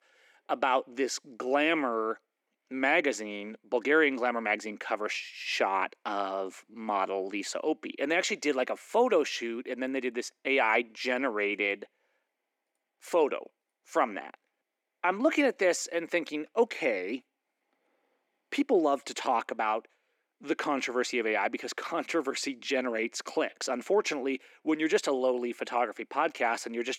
about this Glamour magazine, Bulgarian Glamour magazine cover shot of model Lisa Opie. And they actually did like a photo shoot and then they did this AI generated photo from that. I'm looking at this and thinking, okay, people love to talk about the controversy of AI because controversy generates clicks. Unfortunately, when you're just a lowly photography podcast and you're